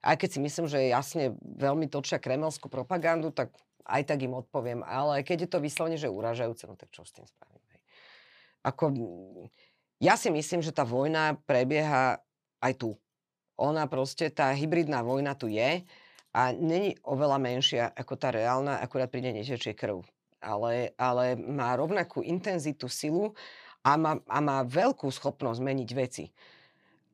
aj keď si myslím, že jasne, veľmi točia kremelskú propagandu, tak aj tak im odpoviem. Ale aj keď je to vyslovene, že uražajúce, no tak čo s tým spravím, Ako, Ja si myslím, že tá vojna prebieha aj tu. Ona proste, tá hybridná vojna tu je. A není oveľa menšia ako tá reálna, akurát príde netiečie krv. Ale, ale má rovnakú intenzitu, silu a má, a má veľkú schopnosť zmeniť veci.